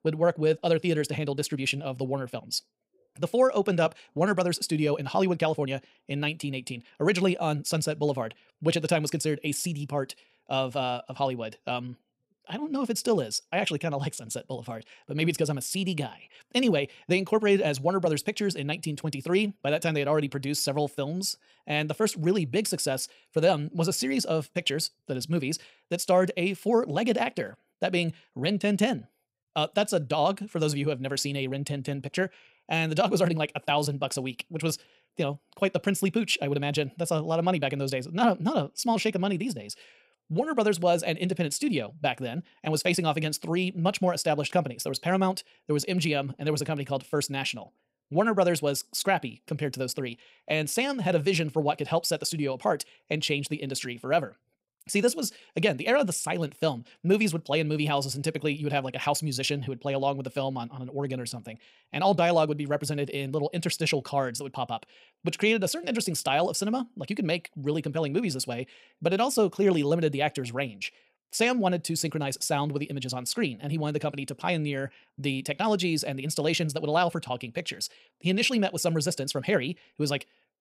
would work with other theaters to handle distribution of the Warner films. The four opened up Warner Brothers Studio in Hollywood, California. In 1918, originally on Sunset Boulevard, which at the time was considered a CD part of uh, of Hollywood. Um, I don't know if it still is. I actually kind of like Sunset Boulevard, but maybe it's because I'm a CD guy. Anyway, they incorporated as Warner Brothers Pictures in 1923. By that time, they had already produced several films. And the first really big success for them was a series of pictures, that is, movies. That starred a four-legged actor, that being Ren 1010. Uh, that's a dog, for those of you who have never seen a Ren 1010 picture. And the dog was earning like a thousand bucks a week, which was, you know, quite the princely pooch, I would imagine. That's a lot of money back in those days. Not a not a small shake of money these days. Warner Brothers was an independent studio back then and was facing off against three much more established companies. There was Paramount there was mgm and there was a company called first national warner brothers was scrappy compared to those three and sam had a vision for what could help set the studio apart and change the industry forever see this was again the era of the silent film movies would play in movie houses and typically you would have like a house musician who would play along with the film on, on an organ or something and all dialogue would be represented in little interstitial cards that would pop up which created a certain interesting style of cinema, like you could make really compelling movies this way, but it also clearly limited the actor's range. Sam wanted to synchronize sound with the images on screen, and he wanted the company to pioneer the technologies and the installations that would allow for talking pictures. He initially met with some resistance from Harry, who was like,